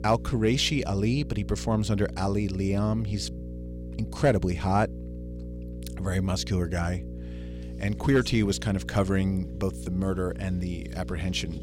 Al Al Qureshi Ali, but he performs under Ali Liam. He's incredibly hot, a very muscular guy. And Queerty was kind of covering both the murder and the apprehension